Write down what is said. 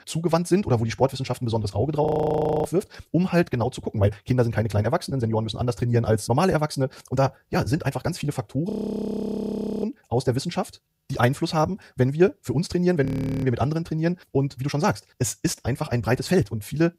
zugewandt sind oder wo die Sportwissenschaft ein besonderes Auge drauf wirft, um halt genau zu gucken, weil Kinder sind keine kleinen Erwachsenen, Senioren müssen anders trainieren als normale Erwachsene. Und da ja, sind einfach ganz viele Faktoren aus der Wissenschaft die Einfluss haben, wenn wir für uns trainieren, wenn wir mit anderen trainieren. Und wie du schon sagst, es ist einfach ein breites Feld und viele